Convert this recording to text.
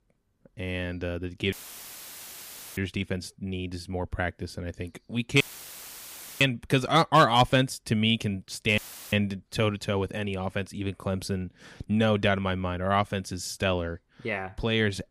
and uh, the Gators defense needs more practice. And I think we can, because our, our offense to me can stand toe to toe with any offense, even Clemson, no doubt in my mind. Our offense is stellar. Yeah. Players